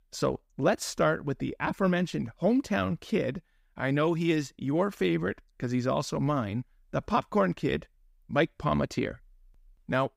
So let's start with the aforementioned hometown kid. I know he is your favorite because he's also mine, the popcorn kid, Mike Pomatier. Now,